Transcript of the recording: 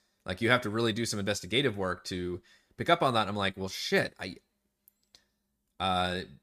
like you have to really do some investigative work to pick up on that and i'm like well shit i